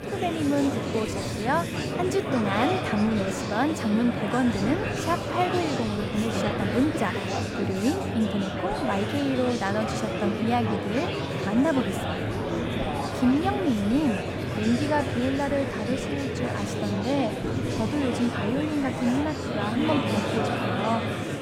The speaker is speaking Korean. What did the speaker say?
듣고 오셨고요. 한주 동안 단문 50원, 장문 100원 드는 샵8910으로 보내주셨던 문자, 무료인 인터넷 콩, 마이케이로 나눠주셨던 이야기들 만나보겠습니다. 김영민 님, 옌디가 비올라를 다루실 줄 아시던데 저도 요즘 바이올린 같은 현악기가 한번 배워보고 싶어요.